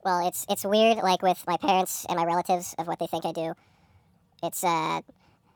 Well, it's it's weird, like with my parents and my relatives of what they think I do. It's uh